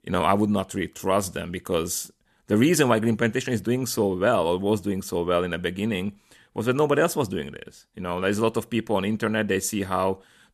you know, I would not really trust them because the reason why green plantation is doing so well or was doing so well in the beginning was that nobody else was doing this. You know, there's a lot of people on internet. They see how